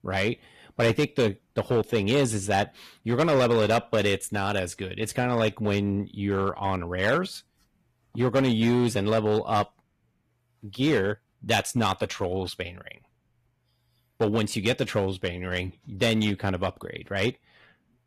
right but i think the, the whole thing is is that you're gonna level it up but it's not as good it's kind of like when you're on rares you're gonna use and level up gear that's not the troll's bane ring but once you get the Trolls Bane Ring, then you kind of upgrade, right?